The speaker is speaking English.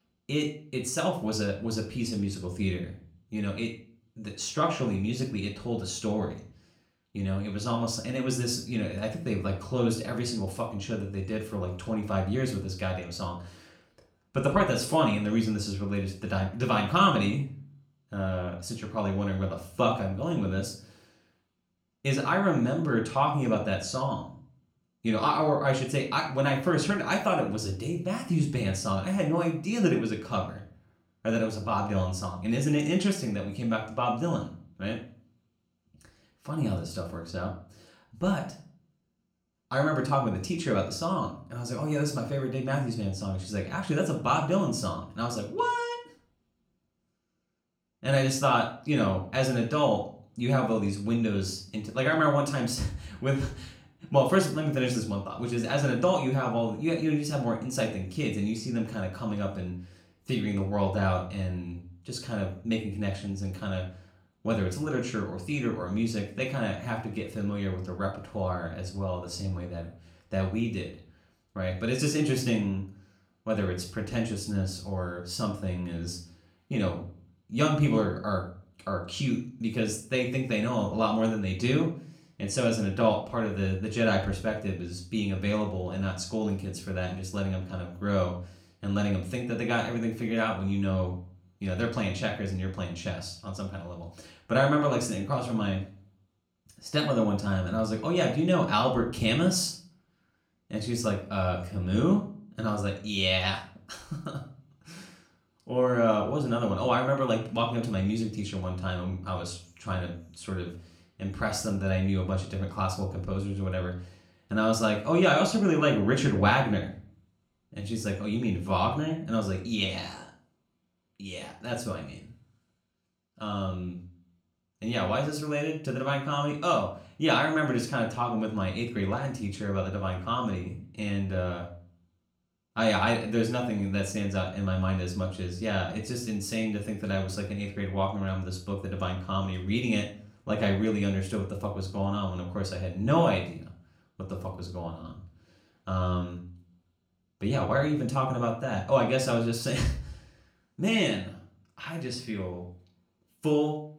it itself was a was a piece of musical theater. You know it. That structurally, musically, it told a story. You know, it was almost, and it was this, you know, I think they like closed every single fucking show that they did for like 25 years with this goddamn song. But the part that's funny and the reason this is related to the di- Divine Comedy, uh, since you're probably wondering where the fuck I'm going with this, is I remember talking about that song. You know, I, or I should say, I, when I first heard it, I thought it was a Dave Matthews band song. I had no idea that it was a cover or that it was a Bob Dylan song. And isn't it interesting that we came back to Bob Dylan, right? Funny how this stuff works out. But I remember talking with a teacher about the song, and I was like, "Oh yeah, this is my favorite Dave Matthews band song." And she's like, "Actually, that's a Bob Dylan song." And I was like, "What?" And I just thought, you know, as an adult, you have all these windows into like I remember one time with well, first of all, let me finish this one thought, which is as an adult, you have all you you just have more insight than kids and you see them kind of coming up and figuring the world out and just kind of making connections and kind of whether it's literature or theater or music they kind of have to get familiar with the repertoire as well the same way that that we did right but it's just interesting whether it's pretentiousness or something is you know young people are are, are cute because they think they know a lot more than they do and so as an adult part of the the jedi perspective is being available and not scolding kids for that and just letting them kind of grow and letting them think that they got everything figured out when you know, you know they're playing checkers and you're playing chess on some kind of level. But I remember like sitting across from my stepmother one time, and I was like, "Oh yeah, do you know Albert Camus?" And she's like, "Uh, Camus?" And I was like, "Yeah." or uh, what was another one? Oh, I remember like walking up to my music teacher one time, and I was trying to sort of impress them that I knew a bunch of different classical composers or whatever. And I was like, "Oh yeah, I also really like Richard Wagner." and she's like, "Oh, you mean Wagner?" And I was like, "Yeah." Yeah, that's who I mean. Um and yeah, why is this related to the Divine Comedy? Oh, yeah, I remember just kind of talking with my 8th grade Latin teacher about the Divine Comedy and uh I I there's nothing that stands out in my mind as much as, yeah, it's just insane to think that I was like in 8th grade walking around with this book, the Divine Comedy, reading it like I really understood what the fuck was going on when of course I had no idea what the fuck was going on. Um but yeah why are we even talking about that oh i guess i was just saying man i just feel full